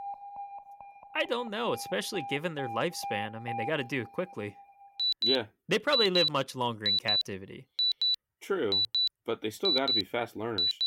I don't know, especially given their lifespan. I mean, they got to do it quickly. Yeah. They probably live much longer in captivity. True, but they still got to be fast learners.